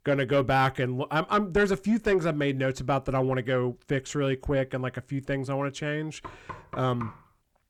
gonna go back and. L- i I'm, I'm. There's a few things I've made notes about that I want to go fix really quick, and like a few things I want to change, um,